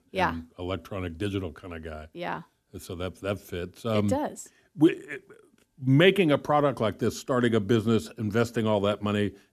Yeah. Electronic digital kind of guy. Yeah. So that that fits. Um, it does. We, it, Making a product like this, starting a business, investing all that money